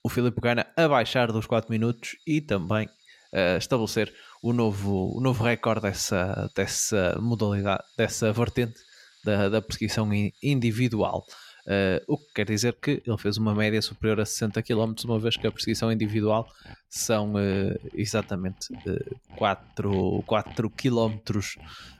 o Filipe Gana abaixar dos 4 minutos e também estabelecer o novo recorde dessa modalidade, dessa vertente. Da, da perseguição individual uh, o que quer dizer que ele fez uma média superior a 60 km uma vez que a perseguição individual são uh, exatamente uh, 4, 4 km